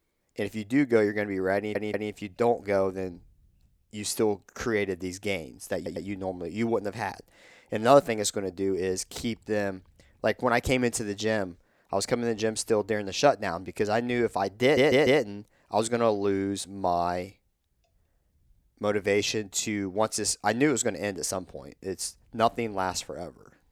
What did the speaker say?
and if you do go you're going to be ready if you don't go then you still created these gains that you normally you wouldn't have had and another thing it's going to do is keep them like when i came into the gym i was coming to the gym still during the shutdown because i knew if i didn't i was going to lose my motivation to once this i knew it was going to end at some point it's nothing lasts forever